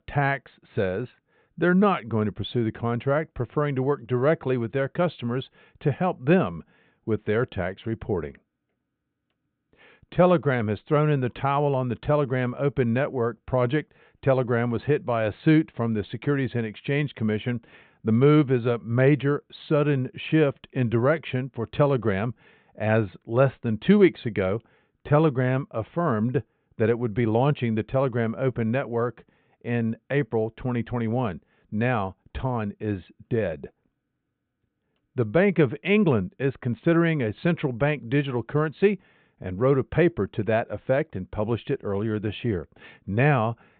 says they're not going to pursue the contract preferring to work directly with their customers to help them with their tax reporting telegram has thrown in the towel on the telegram open network project telegram was hit by a suit from the securities and exchange commission the move is a major sudden shift in direction for telegram as less than two weeks ago Telegram affirmed that it would be launching the Telegram Open Network in April 2021. Now Ton is dead. The Bank of England is considering a central bank digital currency and wrote a paper to that effect and published it earlier this year. Now